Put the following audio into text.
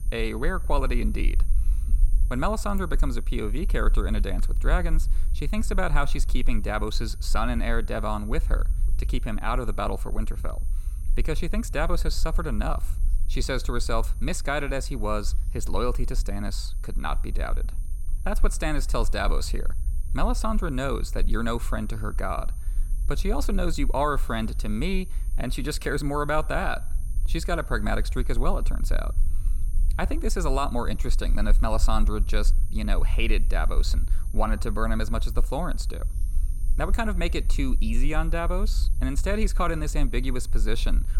a rare quality indeed. When Melisandra becomes a POV character in A Dance with Dragons, she thinks about how she's keeping Davos' son and heir Devon with her to keep him out of the battle for Winterfell. Because she thinks Davos has suffered enough. She says to herself, misguided as he was, his loyalty to Stannis could not be doubted. That's what Stannis tells Davos here. Melisandra knows that you're no friend to her god, but she also knows you are a friend to me, and she just cares more about that. She's got a pragmatic streak as well, it turns out. I think this is a lot more interesting than if Melisandre just, you know, hated Davos and wanted to burn him as much as the Florence do. That would kind of make it too easy on Davos, and instead he's caught in this ambiguous position